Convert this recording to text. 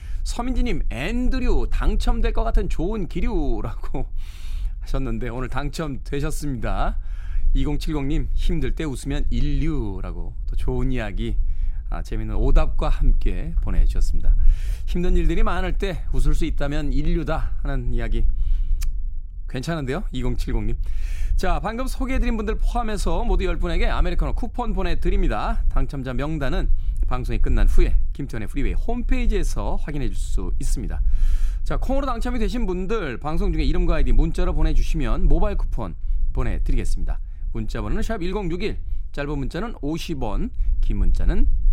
서민지님 앤드류 당첨될 것 같은 좋은 기류라고 하셨는데 오늘 당첨되셨습니다. 2070님 힘들 때 웃으면 인류라고 또 좋은 이야기 아재밌는 오답과 함께 보내 주셨습니다. 힘든 일들이 많을 때 웃을 수 있다면 인류다 하는 이야기 괜찮은데요? 2070님. 자, 방금 소개해드린 분들 포함해서 모두 1 0 분에게 아메리카노 쿠폰 보내드립니다. 당첨자 명단은 방송이 끝난 후에 김태원의 프리웨이 홈페이지에서 확인해 줄수 있습니다. 자, 콩으로 당첨이 되신 분들 방송 중에 이름과 아이디 문자로 보내주시면 모바일 쿠폰 보내드리겠습니다. 문자번호는 샵1061, 짧은 문자는 50원, 긴 문자는